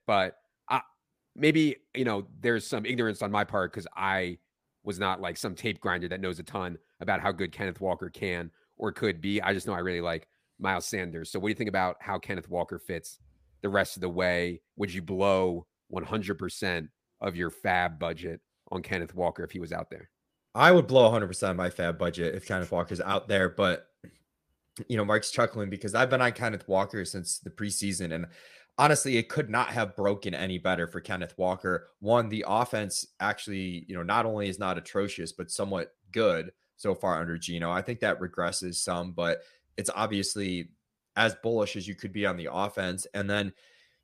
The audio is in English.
but I maybe you know there's some ignorance on my part because I was not like some tape grinder that knows a ton about how good Kenneth Walker can or could be I just know I really like Miles Sanders so what do you think about how Kenneth Walker fits the rest of the way, would you blow 100% of your fab budget on Kenneth Walker if he was out there? I would blow 100% of my fab budget if Kenneth Walker's out there. But you know, Mark's chuckling because I've been on Kenneth Walker since the preseason, and honestly, it could not have broken any better for Kenneth Walker. One, the offense actually, you know, not only is not atrocious but somewhat good so far under Gino. I think that regresses some, but it's obviously. As bullish as you could be on the offense. And then